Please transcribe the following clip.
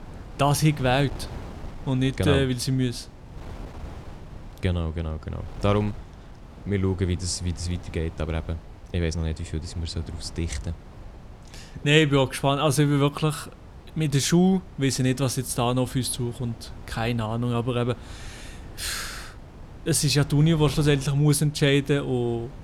das hier gewählt haben. Und nicht, genau. äh, weil sie müssen. Genau, genau, genau. Darum. Wir schauen, wie das, wie das weitergeht, aber eben, ich weiß noch nicht, wie viel wir so drauf dichten. Nein, ich bin auch gespannt. Also ich bin wirklich mit der Schuh wissen nicht, was jetzt hier auf uns zukommt, und keine Ahnung. Aber eben, es ist ja die Uni, die schlussendlich muss entscheiden muss.